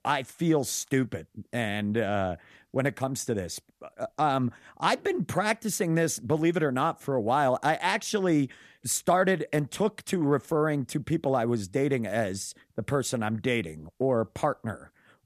I feel stupid. And uh, when it comes to this, um, I've been practicing this, believe it or not, for a while. I actually started and took to referring to people I was dating as the person I'm dating or partner